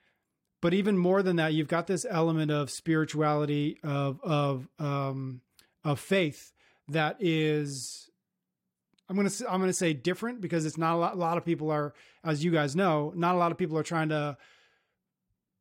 But even more than that, you've got this element of spirituality of of um, of faith that is. I'm gonna I'm gonna say different because it's not a lot. A lot of people are, as you guys know, not a lot of people are trying to.